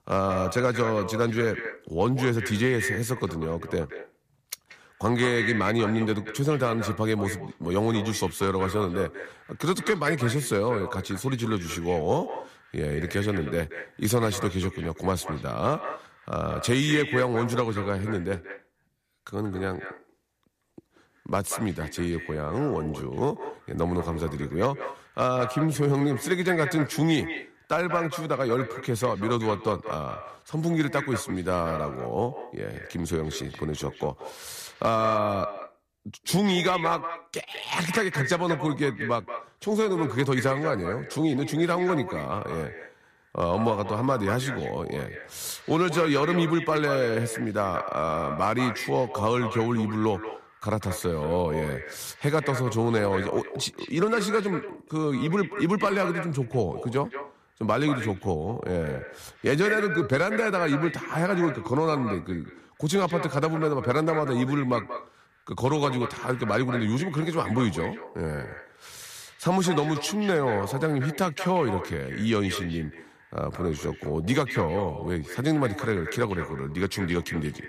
아, 제가 저 지난주에 원주에서 DJ에서 했었거든요. 그때 관객이 많이 없는데도 최선을 다하는 집학의 모습, 뭐, 영히 잊을 수 없어요. 라고 하셨는데, 그래도 꽤 많이 계셨어요. 같이 소리 질러 주시고, 예, 이렇게 하셨는데, 이선아 씨도 계셨군요. 고맙습니다. 아, 제2의 고향 원주라고 제가 했는데, 그건 그냥, 맞습니다. 제2의 고향 원주. 너무너무 감사드리고요. 아, 김소형님, 쓰레기장 같은 중위. 딸방 치우다가 열폭해서 밀어두었던, 아, 선풍기를 닦고 있습니다라고, 예, 김소영 씨 보내주셨고, 아, 중2가 막 깨끗하게 각 잡아놓고 이렇게 막 청소해놓으면 그게 더 이상한 거 아니에요? 중2는 중2다운 거니까, 예. 어, 아, 엄마가 또 한마디 하시고, 예. 오늘 저 여름 이불 빨래 했습니다. 아, 말이 추억, 가을, 겨울 이불로 갈아탔어요. 예. 해가 떠서 좋으네요. 이제, 오, 지, 이런 날씨가 좀그 이불, 이불 빨래 하기도 좀 좋고, 그죠? 좀 말리기도 좋고 예 예전에는 그 베란다에다가 이불 다 해가지고 이렇게 걸어놨는데 그~ 고층 아파트 가다 보면은 베란다마다 이불을 막그 걸어가지고 다 이렇게 말리고 그랬는데 요즘은 그런 게좀안 보이죠 예 사무실 너무 춥네요 사장님 히타 켜 이렇게 이 연실님 보내주셨고 니가 켜왜 사장님한테 그래 그래 그래 그래 니가 춤 니가 키면 되지